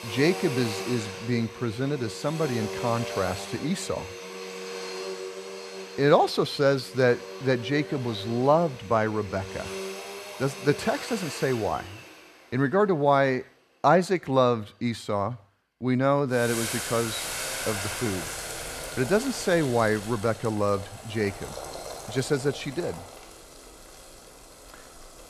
Jacob is, is being presented as somebody in contrast to Esau. It also says that, that Jacob was loved by Rebekah. The text doesn't say why. In regard to why Isaac loved Esau, we know that it was because of the food. But it doesn't say why Rebekah loved Jacob, it just says that she did.